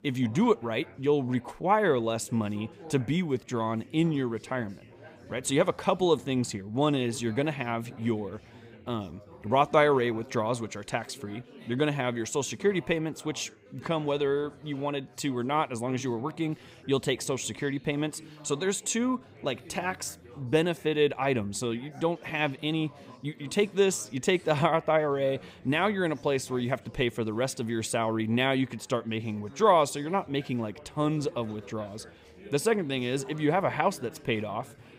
if you do it right you'll require less money to be withdrawn in your retirement right so you have a couple of things here one is you're going to have your um roth ira withdrawals which are tax free you're going to have your social security payments which come whether you wanted to or not as long as you were working you'll take social security payments so there's two like tax benefited items so you don't have any you, you take this you take the ira now you're in a place where you have to pay for the rest of your salary now you could start making withdrawals so you're not making like tons of withdrawals the second thing is if you have a house that's paid off